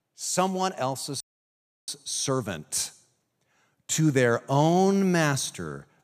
someone else's servant? To their own master